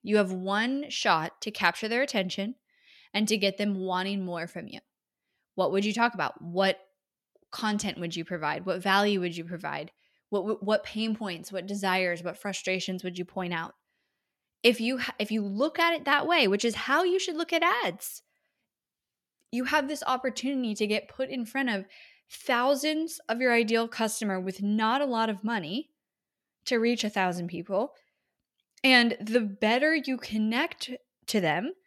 You have one shot to capture their attention and to get them wanting more from you. What would you talk about? What content would you provide? What value would you provide? What, what, what pain points, what desires, what frustrations would you point out? If you If you look at it that way, which is how you should look at ads, you have this opportunity to get put in front of thousands of your ideal customer with not a lot of money to reach a thousand people. And the better you connect to them,